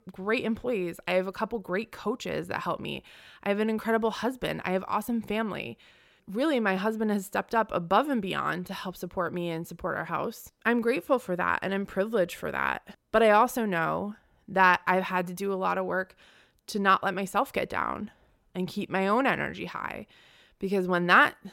great employees. I have a couple great coaches that help me. I have an incredible husband. I have awesome family. Really, my husband has stepped up above and beyond to help support me and support our house. I'm grateful for that and I'm privileged for that. But I also know that I've had to do a lot of work to not let myself get down and keep my own energy high. Because when that,